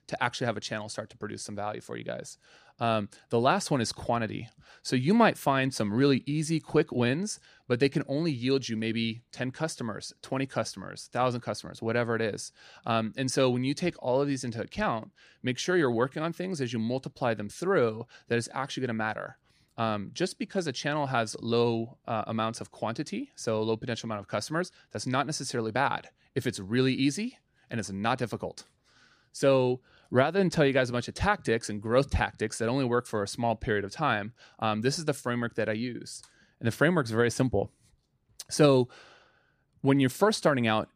to actually have a channel start to produce some value for you guys. Um, the last one is quantity. So you might find some really easy, quick wins, but they can only yield you maybe 10 customers, 20 customers, 1,000 customers, whatever it is. Um, and so when you take all of these into account, make sure you're working on things as you multiply them through that it's actually gonna matter. Um, just because a channel has low uh, amounts of quantity, so a low potential amount of customers, that's not necessarily bad. If it's really easy and it's not difficult, so rather than tell you guys a bunch of tactics and growth tactics that only work for a small period of time um, this is the framework that i use and the framework is very simple so when you're first starting out